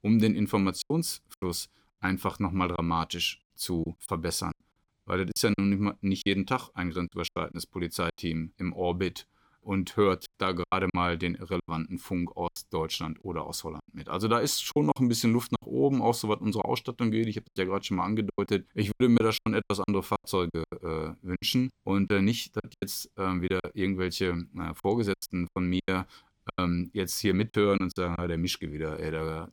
um den Informationsfluss einfach nochmal dramatisch zu verbessern. Weil das ist ja nun nicht, mal nicht jeden Tag ein grenzüberschreitendes Polizeiteam im Orbit. Und hört da gerade mal den relevanten Funk aus Deutschland oder aus Holland mit. Also da ist schon noch ein bisschen Luft nach oben, auch soweit unsere Ausstattung geht. Ich habe das ja gerade schon mal angedeutet. Ich würde mir da schon etwas andere Fahrzeuge äh, wünschen. Und äh, nicht, dass jetzt äh, wieder irgendwelche äh, Vorgesetzten von mir äh, jetzt hier mithören und sagen, ah, der Mischke wieder,